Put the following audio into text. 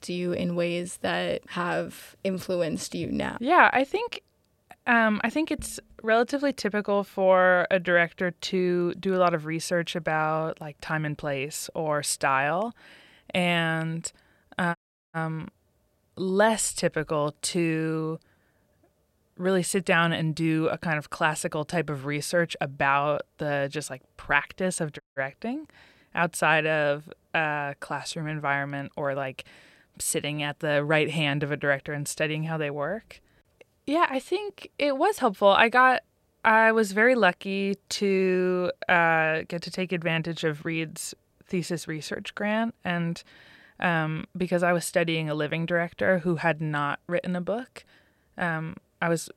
you in ways that have influenced you now. Yeah, I think, um, I think it's relatively typical for a director to do a lot of research about like time and place or style, and um, less typical to really sit down and do a kind of classical type of research about the just like practice of directing, outside of. A classroom environment, or like sitting at the right hand of a director and studying how they work. Yeah, I think it was helpful. I got, I was very lucky to uh, get to take advantage of Reed's thesis research grant. And um, because I was studying a living director who had not written a book, um, I was